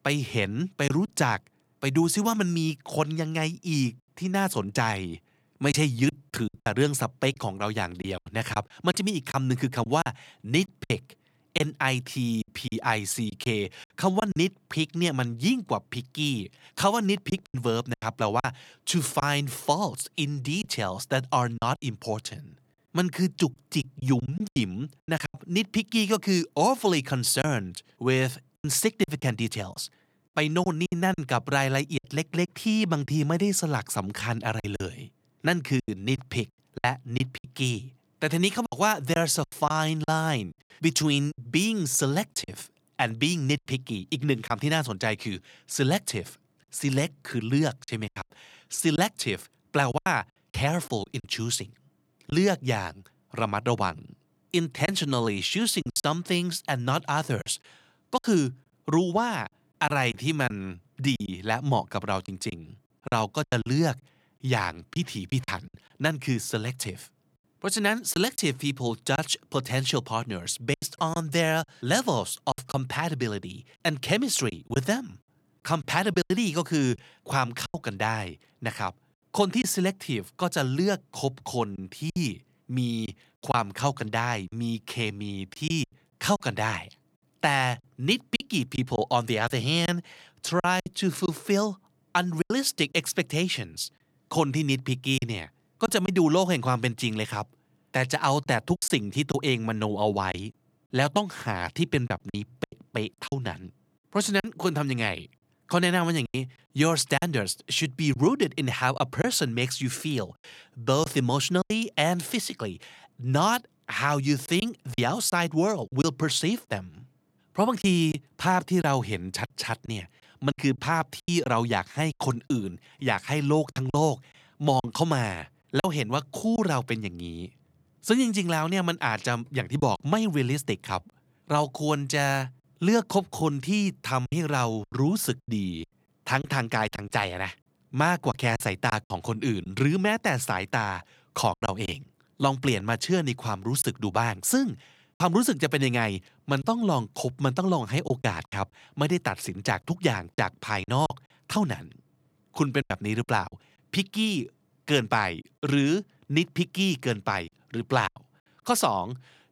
ไปเห็นไปรู้จกักไปดูซิว่ามันมีคนยังไงอีกที่น่าสนใจไม่ใช่ยึดถือแต่เรื่องสเปคของเราอย่างเดียวนะครับมันจะมีอีกคำหนึ่งคือคำว่า nitpick n i t p i c k คำว่า nitpick เนี่ยมันยิ่งกว่า picky คำว่า nitpick เป็น verb นะครับแปลว่า to find faults in details that are not important มันคือจุกจิกยุมหยิมนะครับ nitpick ก็คือ overly concerned with insignificant details ไปโน่นนี่นั่นกับรายละเอียดเล็กๆที่บางทีไม่ได้สลักสำคัญอะไรเลยนั่นคือนิ p i c k และนิดพิกก y แต่ทีนี้เขาบอกว่า there's a fine line between being selective and being nitpicky อีกหนึ่งคำที่น่าสนใจคือ selective select คือเลือกใช่ไหมครับ selective แปลว่า careful in choosing เลือกอย่างระมัดระวัง intentionally choosing some things and not others ก็คือรู้ว่าอะไรที่มันดีและเหมาะกับเราจริงๆเราก็จะเลือกอย่างพิถีพิถันนั่นคือ selective เพราะฉะนั้น selective people judge potential partners based on their levels of compatibility and chemistry with them compatibility, compatibility ก็คือความเข้ากันได้นะครับคนที่ selective ก็จะเลือกคบคนที่มีความเข้ากันได้มีเคมีที่เข้ากันได้แต่ n i t p i c k y people on the other hand try to fulfill unrealistic expectations คนที่นิดพิกี้เนี่ยก็จะไม่ดูโลกแห่งความเป็นจริงเลยครับแต่จะเอาแต่ทุกสิ่งที่ตัวเองมโนเอาไว้แล้วต้องหาที่เป็นแบบนี้เป๊ะๆเ,เท่านั้นเพราะฉะนั้นควรทำยังไงเขาแนะนำว่าอย่างนี้ your standards should be rooted in how a person makes you feel both emotionally and physically not how you think the outside world will perceive them เพราะบางทีภาพที่เราเห็นชัดๆเนี่ยมันคือภาพที่เราอยากให้คนอื่นอยากให้โลกทั้งโลกมองเข้ามาแล้วเห็นว่าคู่เราเป็นอย่างนี้ซึ่งจริงๆแล้วเนี่ยมันอาจจะอย่างที่บอกไม่ realistic ครับเราควรจะเลือกคบคนที่ทำให้เรารู้สึกดีทั้งทางกายทางใจนะมากกว่าแค่สายตาของคนอื่นหรือแม้แต่สายตาของเราเองลองเปลี่ยนมาเชื่อในความรู้สึกดูบ้างซึ่งความรู้สึกจะเป็นยังไงมันต้องลองคบมันต้องลองให้โอกาสครับไม่ได้ตัดสินจากทุกอย่างจากภายนอกเท่านั้นคุณเป็นแบบนี้หรือเปล่าพิกกี้เกินไปหรือนิดพิกกี้เกินไปหรือเปล่าข้อ2